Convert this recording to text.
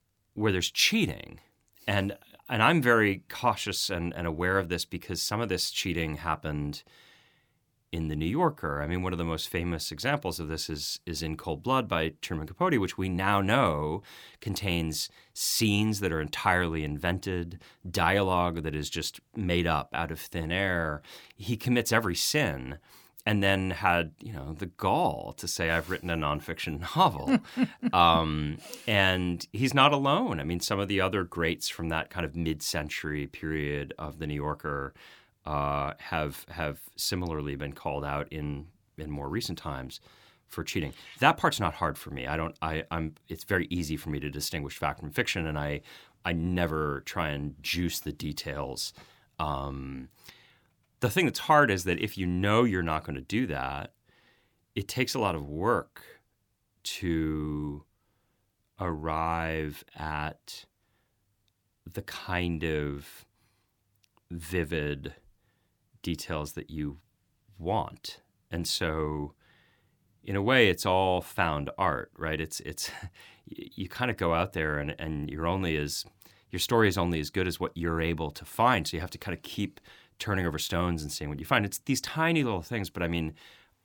where there's cheating. and, and i'm very cautious and, and aware of this because some of this cheating happened in the new yorker. i mean, one of the most famous examples of this is, is in cold blood by truman capote, which we now know contains scenes that are entirely invented, dialogue that is just made up out of thin air. he commits every sin. And then had you know the gall to say I've written a nonfiction novel, um, and he's not alone. I mean, some of the other greats from that kind of mid-century period of the New Yorker uh, have have similarly been called out in, in more recent times for cheating. That part's not hard for me. I don't. I, I'm. It's very easy for me to distinguish fact from fiction, and I I never try and juice the details. Um, the thing that's hard is that if you know you're not going to do that, it takes a lot of work to arrive at the kind of vivid details that you want. And so, in a way, it's all found art, right? It's, it's you kind of go out there and, and you're only as, your story is only as good as what you're able to find. So, you have to kind of keep turning over stones and seeing what you find it's these tiny little things but i mean